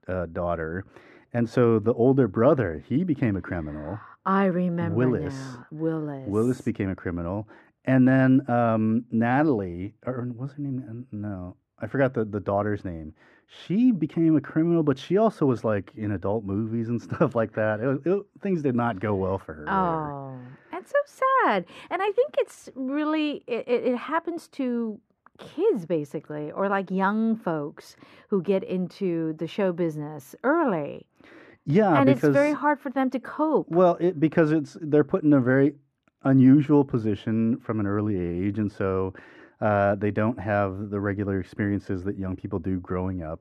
daughter, and so the older brother he became a criminal. I remember Willis. Now. Willis Willis became a criminal, and then um, Natalie or was her name? No. I forgot the, the daughter's name. She became a criminal, but she also was like in adult movies and stuff like that. It, it, things did not go well for her. Oh, or, that's so sad. And I think it's really, it, it happens to kids basically, or like young folks who get into the show business early. Yeah, and because, it's very hard for them to cope. Well, it, because its they're putting a very. Unusual position from an early age, and so uh, they don't have the regular experiences that young people do growing